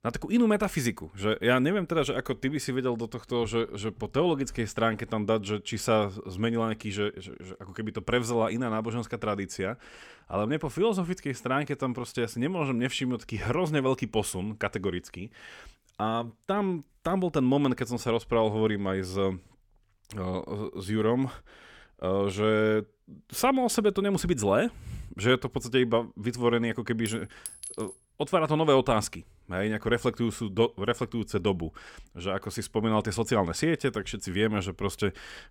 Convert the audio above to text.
na takú inú metafyziku. Že ja neviem teda, že ako ty by si vedel do tohto, že, že po teologickej stránke tam dať, že či sa zmenila nejaký, že, že, že ako keby to prevzala iná náboženská tradícia, ale mne po filozofickej stránke tam proste asi nemôžem nevšimnúť taký hrozne veľký posun, kategorický. A tam, tam bol ten moment, keď som sa rozprával, hovorím aj s, s Jurom, že samo o sebe to nemusí byť zlé, že je to v podstate iba vytvorené ako keby... Že, Otvára to nové otázky, hej, nejako reflektujú, su, do, reflektujúce dobu. Že ako si spomínal tie sociálne siete, tak všetci vieme, že proste